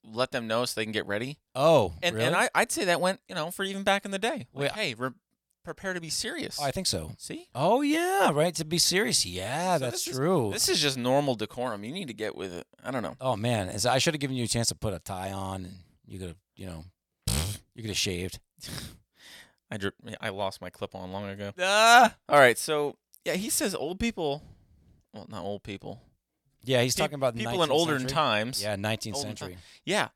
like let them know so they can get ready. Oh, and, really? And I, I'd say that went, you know, for even back in the day. Like, Wait, hey, re- prepare to be serious. Oh, I think so. See? Oh, yeah, right? To be serious. Yeah, so that's this is, true. This is just normal decorum. You need to get with it. I don't know. Oh, man. As I should have given you a chance to put a tie on. and You could have, you know, you could have shaved. I, drew, I lost my clip on long ago. Ah! All right, so yeah, he says old people, well, not old people. Yeah, like he's pe- talking about people 19th in older century? times. Yeah, 19th century. Th- yeah,